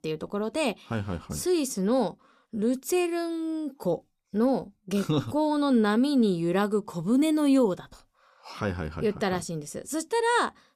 ていうところで、はいはいはい、スイスのルツェルン湖の月光の波に揺らぐ小舟のようだと。はいはいはいはい、言ったらしいんですそしたら